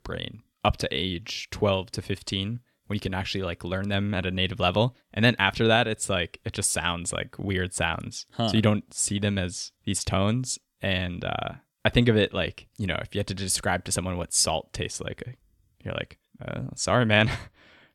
brain up to age 12 to 15 when you can actually like learn them at a native level. And then after that, it's like it just sounds like weird sounds. Huh. So you don't see them as these tones. And uh, I think of it like, you know, if you had to describe to someone what salt tastes like, you're like, uh, sorry, man.